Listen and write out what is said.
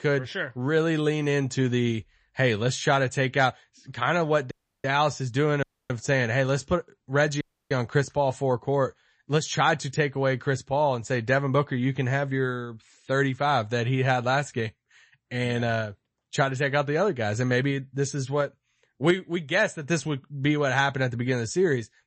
sure. really lean into the, Hey, let's try to take out kind of what Dallas is doing of saying, Hey, let's put Reggie on Chris Paul for court. Let's try to take away Chris Paul and say, Devin Booker, you can have your 35 that he had last game and uh, try to take out the other guys. And maybe this is what we, we guess that this would be what happened at the beginning of the series.